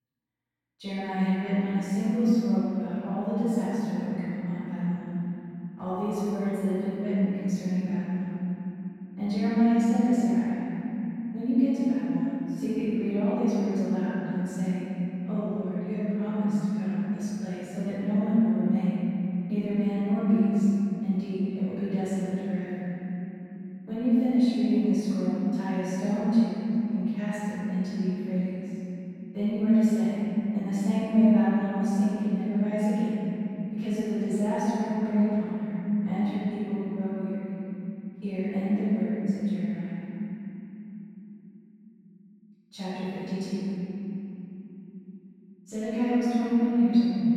Jeremiah had written on a single scroll about all the disaster that would come upon Babylon, all these words that had been written concerning Babylon. And Jeremiah said to Saraiah, "When you get to Babylon, see that you read all these words aloud and say, "O oh Lord, you have promised to cut off this place so that no one will remain, neither man nor beast, indeed, it will be desolate forever. When you finish reading this scroll, tie a stone to it and cast it into the Euphrates. Then you are to say, in the same way, Babylon will sink and never rise again, because of the disaster I will bring upon her, and her people will grow weary. Here end the words of Jeremiah. Chapter 52 Zedekiah was 21 years old